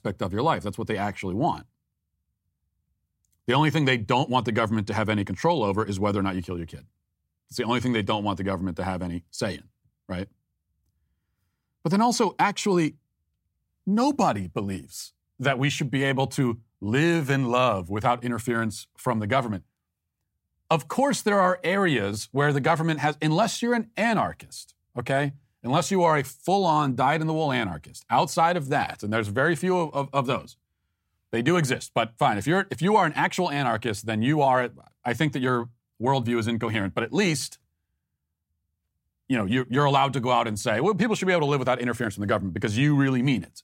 of your life that's what they actually want the only thing they don't want the government to have any control over is whether or not you kill your kid it's the only thing they don't want the government to have any say in right but then also actually nobody believes that we should be able to Live and love without interference from the government. Of course, there are areas where the government has, unless you're an anarchist, okay, unless you are a full-on dyed-in-the-wool anarchist. Outside of that, and there's very few of, of, of those, they do exist. But fine, if you're if you are an actual anarchist, then you are. I think that your worldview is incoherent. But at least, you know, you're allowed to go out and say, well, people should be able to live without interference from the government because you really mean it.